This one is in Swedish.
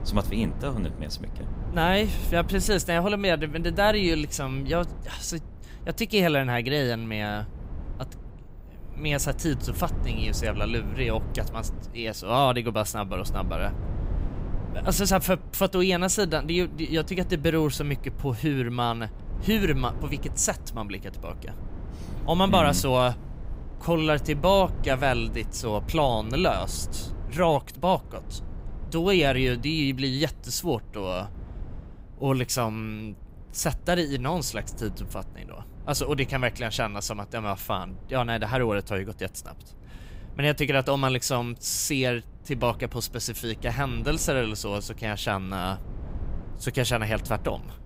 som att vi inte har hunnit med så mycket. Nej, jag, precis, när jag håller med. Det, men det där är ju liksom, jag, alltså, jag tycker hela den här grejen med med såhär tidsuppfattning är ju så jävla lurig och att man är så, ja ah, det går bara snabbare och snabbare. Alltså så här, för, för att å ena sidan, det är ju, jag tycker att det beror så mycket på hur man, hur man, på vilket sätt man blickar tillbaka. Om man bara så, mm. kollar tillbaka väldigt så planlöst, rakt bakåt, då är det ju, det blir ju jättesvårt att, och liksom sätta det i någon slags tidsuppfattning då. Alltså, och det kan verkligen kännas som att, ja men vad fan. ja nej det här året har ju gått jättesnabbt. Men jag tycker att om man liksom ser tillbaka på specifika händelser eller så, så kan jag känna så kan jag känna helt tvärtom.